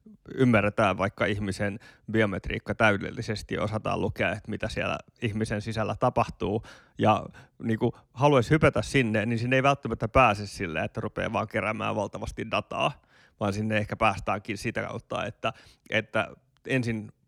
ymmärretään vaikka ihmisen biometriikka täydellisesti ja osataan lukea, että mitä siellä ihmisen sisällä tapahtuu. Ja niin kuin hypätä sinne, niin sinne ei välttämättä pääse sille, että rupeaa vaan keräämään valtavasti dataa, vaan sinne ehkä päästäänkin sitä kautta, että, että ensin